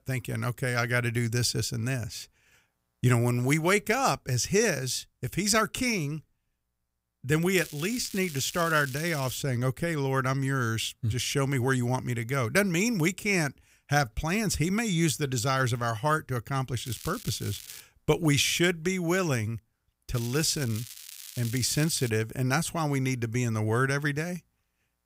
thinking, okay, I got to do this, this, and this? You know, when we wake up as His, if He's our King, then we at least need to start our day off saying, okay, Lord, I'm yours. Just show me where you want me to go. Doesn't mean we can't have plans. He may use the desires of our heart to accomplish His purposes, but we should be willing to listen and be sensitive. And that's why we need to be in the Word every day.